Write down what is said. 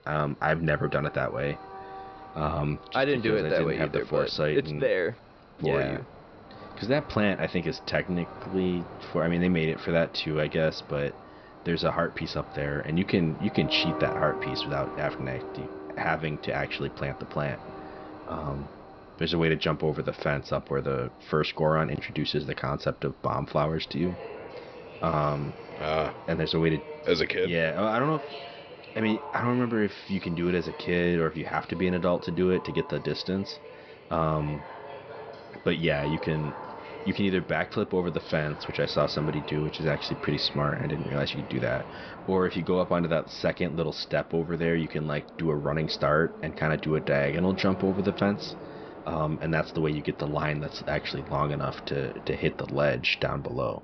Um, I've never done it that way. Um, I didn't do it I that didn't way. Have either, the foresight. But it's there. And, for yeah. you. because that plant I think is technically for. I mean, they made it for that too, I guess. But there's a heart piece up there, and you can you can cheat that heart piece without having to actually plant the plant. Um, there's a way to jump over the fence up where the first Goron introduces the concept of bomb flowers to you. Um, uh, and there's a way to as a kid. Yeah, I don't know if, I mean, I don't remember if you can do it as a kid or if you have to be an adult to do it to get the distance. Um, but yeah, you can you can either backflip over the fence, which I saw somebody do, which is actually pretty smart. I didn't realize you could do that. Or if you go up onto that second little step over there, you can like do a running start and kind of do a diagonal jump over the fence. Um, and that's the way you get the line that's actually long enough to to hit the ledge down below.